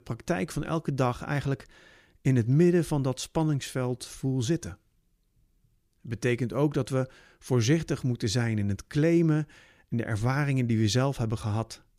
praktijk van elke dag eigenlijk in het midden van dat spanningsveld voel zitten. Het betekent ook dat we voorzichtig moeten zijn in het claimen en de ervaringen die we zelf hebben gehad